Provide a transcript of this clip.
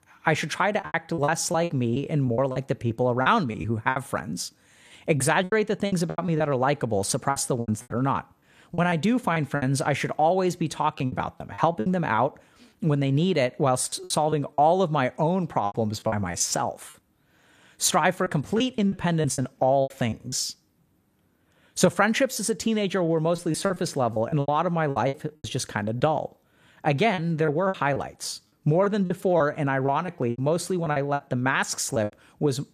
I should try to act less like me and more like the people around me who have friends. Exaggerate the things about me that are likable, suppress the ones that are not. When I do find friends, I should always be talking about them, helping them out when they need it, whilst solving all of my own problems by myself. Strive for complete independence in all things. So, friendships as a teenager were mostly surface level, and a lot of my life was just kind of dull. Again, there were highlights more than before and ironically mostly when i let the mask slip was